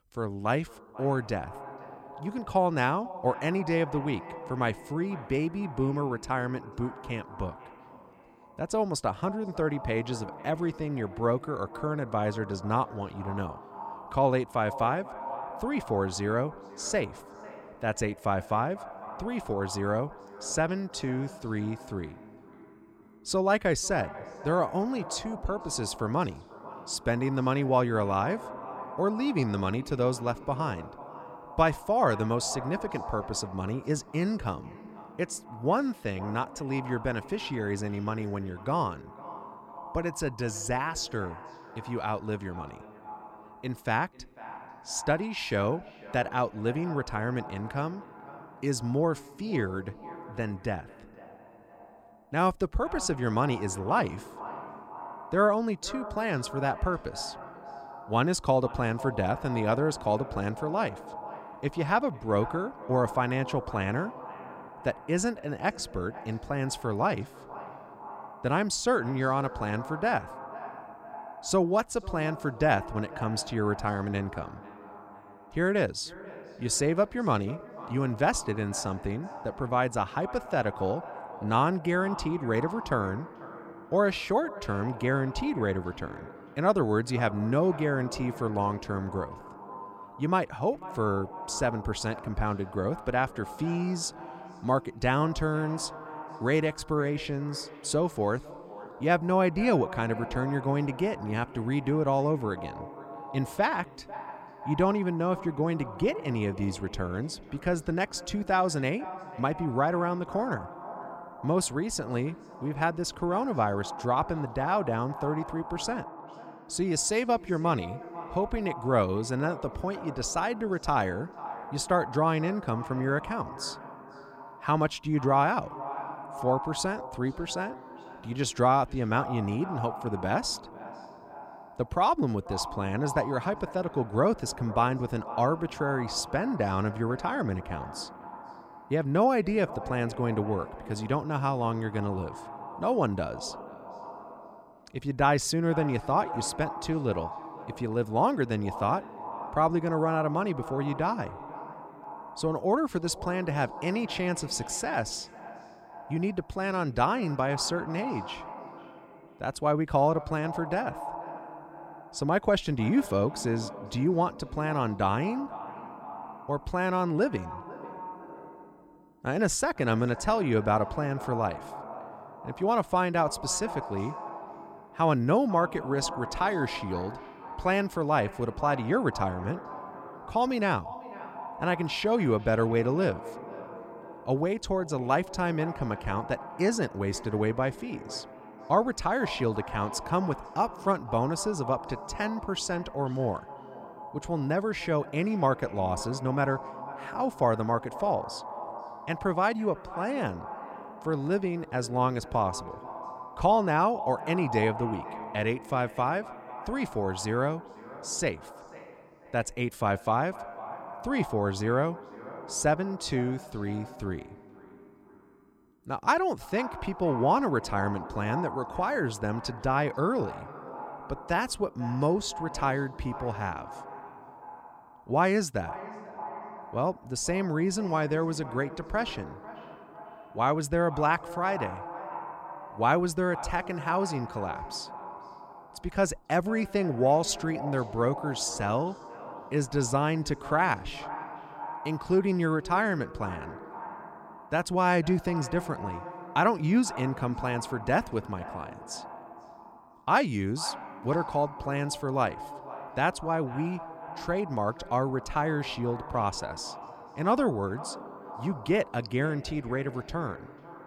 for life or death. You can call now or any day of the week for my free Baby Boomer Retirement Boot Camp book. That's almost 130 pages of everything your broker or current advisor does not want you to know. Call 855 340 SAFE. That's 855 340 7233. So, like I said, there are only two purposes for money spending the money while you're alive, or leaving the money to those left behind. By far, the most significant purpose of money is income. It's one thing not to leave your beneficiaries any money when you're gone, but it's a disaster if you outlive your money. In fact, studies show that outliving retirement income is more feared than death. Now, if the purpose of your money is life, there are only two plans for that purpose one is called a plan for death, and the other is called a plan for life. If you have a broker or a financial planner, that isn't an expert in plans for life, then I'm certain you're on a plan for death. So, what's a plan for death when it comes to your retirement income? Here it is you save up your money, you invest it in something that provides a hypothetical, non guaranteed rate of return, or a short term guaranteed rate of return. In other words, you have no guarantee for long term growth. You might hope for 7% compounded growth, but after fees, Market downturns, rate expirations, so forth, you have no idea what kind of return you're going to get and you have to redo it all over again. In fact, you don't even know if you're going to get any of these returns because the next 2008 might be right around the corner. Most recently, we've had this coronavirus dropping the Dow down 33%. So you save up your money, hoping it grows, and then at the point you decide to retire, you start drawing income from your accounts. How much do you draw out? 4%, 3%? Do you just draw out the amount you need and hope for the best? The problem with this plan is that your hypothetical growth is combined with an arbitrary spend down of your retirement accounts. You have no idea if the plan's going to work because you don't know how long you're going to live. No one does. If you die sooner than you thought, you spent too little. If you live longer than you thought, probably going to run out of money before you die. So, in order for this plan to have any chance of success, you need to plan on dying by a certain age. That's why we call it a plan for death. So, my question to you folks is do you want to plan on dying or plan on living? Now, in a second, I'm going to tell you about a plan for life. And if you want to find out specifically how a no market risk retire shield plan for life would apply to your retirement, call me now. And I can show you a better way to live. A way towards a lifetime income account that isn't wasted away by fees. Our Retire Shield accounts come with upfront bonuses of up to 10% or more, which will never show any market losses, no matter how far the market falls, and provide you a plan for living as long as possible. Call now or any day of the week at 855 340 SAFE. That's 855 855- 340 340 7233. Now, I don't think people want a retirement plan that requires them to die early, but that's what most retired people have. Why is that? Well, the same reason why there was a Great Depression. Why was there a Black Friday? Why was there a tech and housing collapse? It's because everything Wall Street and their brokers sell. Is designed to crash, including your retirement plan. That's why I do things differently. I don't use income plans for death with my clients. I use what are called plans for life. That's why we trademarked our retire shield process. In other words, you get a guaranteed rate of return,